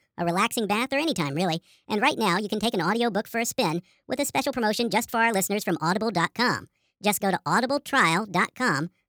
a relaxing bath or any time really and right now you can take an audiobook for a spin with a special promotion just for our listeners from audible.com just go to audibletrial.com